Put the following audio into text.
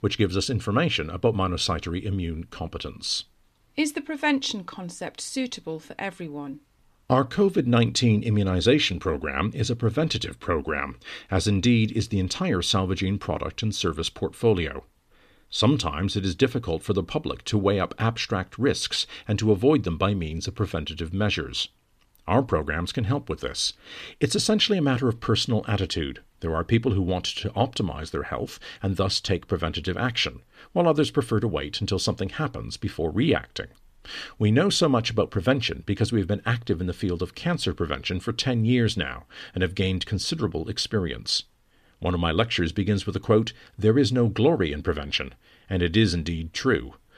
which gives us information about monocytory immune competence. Is the prevention concept suitable for everyone? Our COVID 19 immunization program is a preventative program, as indeed is the entire salvaging product and service portfolio. Sometimes it is difficult for the public to weigh up abstract risks and to avoid them by means of preventative measures. Our programs can help with this. It's essentially a matter of personal attitude. There are people who want to optimize their health and thus take preventative action, while others prefer to wait until something happens before reacting. We know so much about prevention because we have been active in the field of cancer prevention for 10 years now and have gained considerable experience. One of my lectures begins with a quote, there is no glory in prevention, and it is indeed true,